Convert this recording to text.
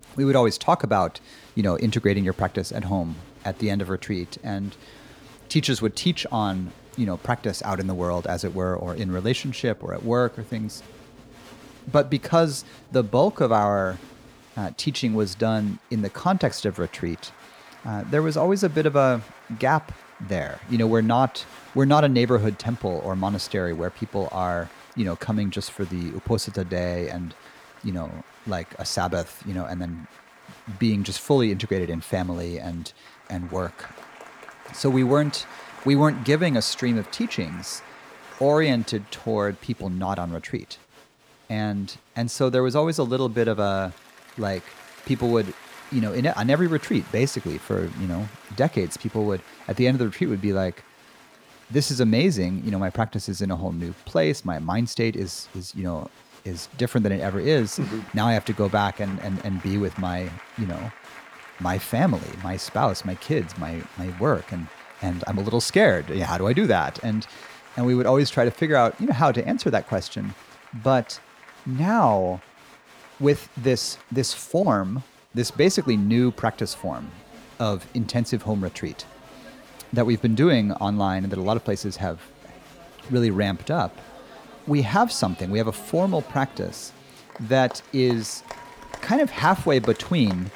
we would always talk about you know integrating your practice at home. At the end of retreat, and teachers would teach on you know practice out in the world, as it were, or in relationship, or at work, or things. But because the bulk of our uh, teaching was done in the context of retreat, uh, there was always a bit of a gap there. You know, we're not we're not a neighborhood temple or monastery where people are you know coming just for the uposatha day and you know like a Sabbath, you know, and then being just fully integrated in family and and work. So we weren't we weren't giving a stream of teachings oriented toward people not on retreat. And and so there was always a little bit of a like people would, you know, in on every retreat basically for, you know, decades people would at the end of the retreat would be like this is amazing, you know, my practice is in a whole new place, my mind state is is you know is different than it ever is mm-hmm. now i have to go back and, and, and be with my, you know, my family my spouse my kids my, my work and, and i'm a little scared yeah how do i do that and, and we would always try to figure out you know how to answer that question but now with this this form this basically new practice form of intensive home retreat that we've been doing online and that a lot of places have really ramped up we have something we have a formal practice that is kind of halfway between